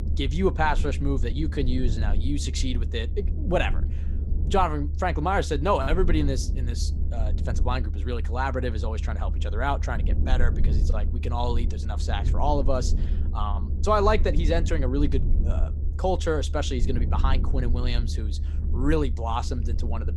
give you a pass rush move that you can use and now you succeed with it, whatever john frank Myers said no everybody in this in this uh, defensive line group is really collaborative is always trying to help each other out trying to get better because he's like we can all eat there's enough sacks for all of us um, so i like that he's entering a really good uh, Culture, especially he's going to be behind Quinn and Williams, who's really blossomed into one of the